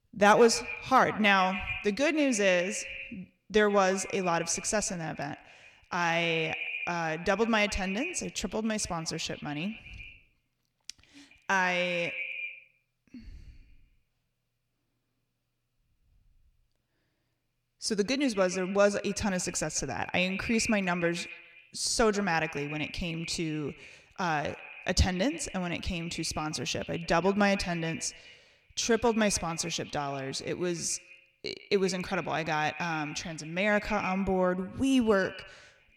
That was hard. Now the good news is. There was a lot of success in that event. I uh, doubled my attendance. I tripled my sponsorship money. I. So the good news was there was a ton of success to that. I increased my numbers so dramatically when it came to uh, attendance and when it came to sponsorship. I doubled my attendance, tripled my sponsorship dollars. It was. It was incredible. I got um, Transamerica on board. We work